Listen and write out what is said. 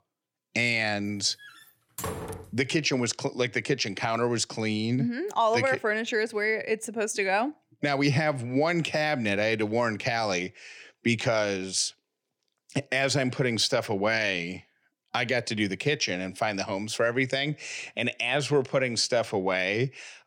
and the kitchen was cl- like the kitchen counter was clean. Mm-hmm. All the of ki- our furniture is where it's supposed to go. Now we have one cabinet I had to warn Callie because as I'm putting stuff away I got to do the kitchen and find the homes for everything, and as we're putting stuff away,